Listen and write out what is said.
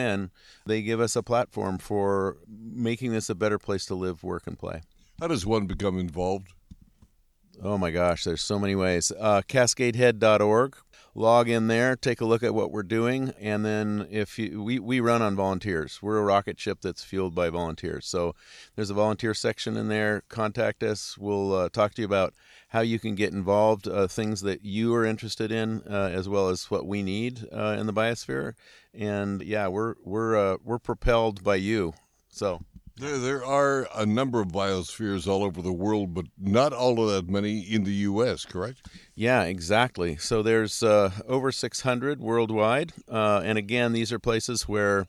they give us a platform for making this a better place to live work and play how does one become involved oh my gosh there's so many ways uh cascadehead.org log in there take a look at what we're doing and then if you we, we run on volunteers we're a rocket ship that's fueled by volunteers so there's a volunteer section in there contact us we'll uh, talk to you about how you can get involved uh, things that you are interested in uh, as well as what we need uh, in the biosphere and yeah we're we're uh, we're propelled by you so there, there are a number of biospheres all over the world but not all of that many in the u.s correct yeah exactly so there's uh, over 600 worldwide uh, and again these are places where